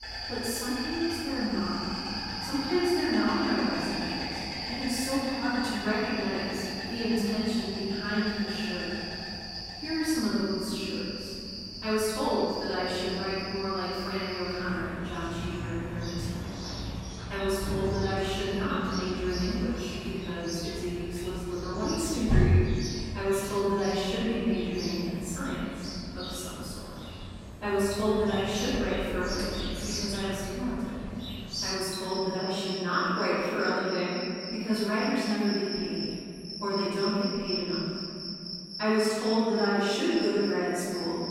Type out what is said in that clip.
but sometimes they're not. Sometimes they're not in our best interest, and it's so hard to recognize the intention behind the should. Here are some of those shoulds. I was told that I should write more like Flannery O'Connor and John Cheever and Ernest Hemingway. I was told that I should not major in English because it's a useless liberal arts degree. I was told that I should be majoring in science of some sort. I was told that I should write for a living because I was talented. I was told that I should not write for a living because writers never get paid or they don't get paid enough. I was told that I should go to grad school,